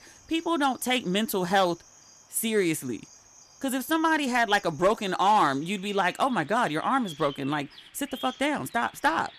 people don't take mental health seriously. Cuz if somebody had like a broken arm, you'd be like, "Oh my god, your arm is broken. Like, sit the fuck down. Stop, stop."